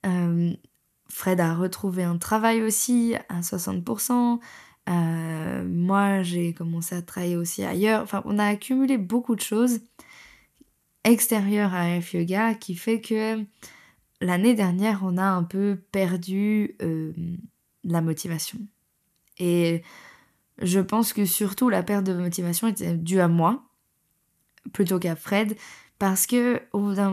fred a retrouvé un travail aussi à 60% euh, moi j'ai commencé à travailler aussi ailleurs enfin on a accumulé beaucoup de choses extérieures à F-Yoga qui fait que l'année dernière on a un peu perdu euh, de la motivation. Et je pense que surtout la perte de motivation était due à moi plutôt qu'à Fred parce qu'au bout d'un